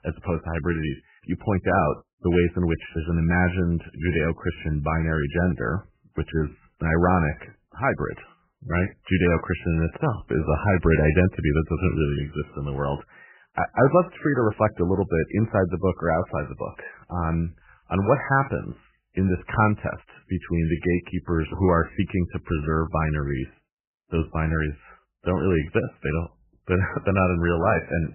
as opposed to hybridities you point out the ways in which there's an imagined judeo-christian binary gender which is an ironic hybrid right judeo-christian in itself is a hybrid identity that doesn't really exist in the world I- i'd love for you to reflect a little bit inside the book or outside the book on, on what happens in this contest between the gatekeepers who are seeking to preserve binaries those binaries don't really exist they don't they're not in real life and